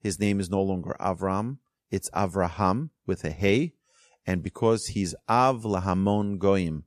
his name is no longer Avram. It's Avraham with a hey. And because he's Avlahamon Goim,